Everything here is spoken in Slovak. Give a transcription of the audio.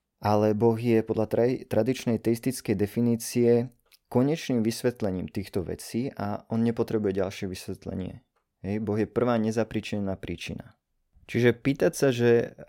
ale Boh je podľa traj, tradičnej teistickej definície konečným vysvetlením týchto vecí a on nepotrebuje ďalšie vysvetlenie. Boh je prvá nezapričená príčina. Čiže pýtať sa, že